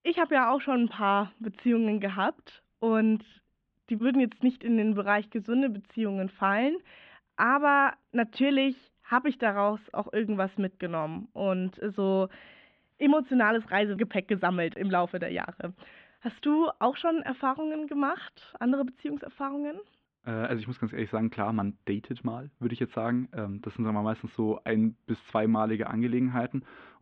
Ich habe ja auch schon ein paar Beziehungen gehabt und die würden jetzt nicht in den Bereich gesunde Beziehungen fallen. Aber natürlich habe ich daraus auch irgendwas mitgenommen und so emotionales Reisegepäck gesammelt im Laufe der Jahre. Hast du auch schon Erfahrungen gemacht, andere Beziehungserfahrungen? Also ich muss ganz ehrlich sagen, klar, man datet mal, würde ich jetzt sagen. Das sind meistens so ein- bis zweimalige Angelegenheiten.